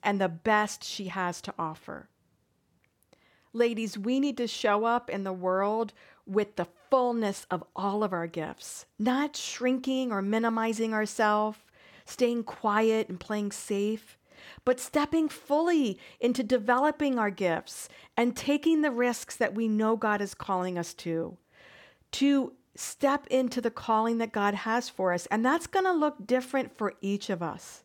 and the best she has to offer. Ladies, we need to show up in the world with the fullness of all of our gifts, not shrinking or minimizing ourselves. Staying quiet and playing safe, but stepping fully into developing our gifts and taking the risks that we know God is calling us to, to step into the calling that God has for us. And that's going to look different for each of us.